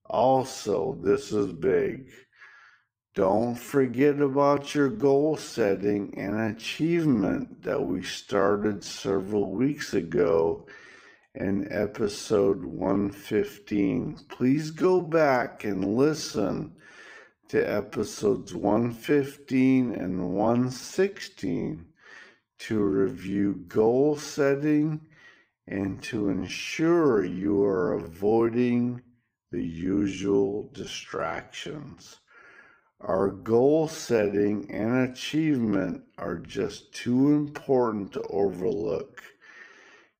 Also, this is big. Don't forget about your goal setting and achievement that we started several weeks ago in episode 115. Please go back and listen to episodes 115 and 116 to review goal setting and to ensure you are avoiding the usual distractions. Our goal setting and achievement are just too important to overlook.